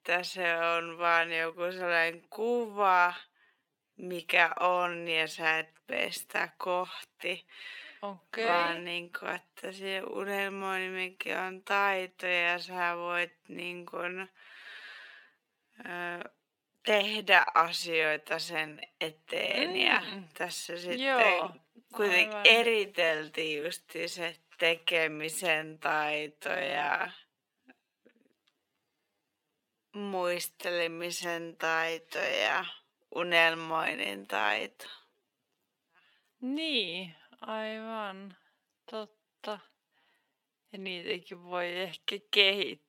se on vaan joku sellainen kuva, mikä on ja sä et vei sitä kohti, okay. vaan niin kun, että siellä unelmoiminenkin on taito ja sä voit niin kun, tehdä asioita sen eteen mm. ja tässä sitten kuitenkin eriteltiin just se tekemisen taitoja muistelemisen taito ja unelmoinnin taito. Niin, aivan totta. Ja niitäkin voi ehkä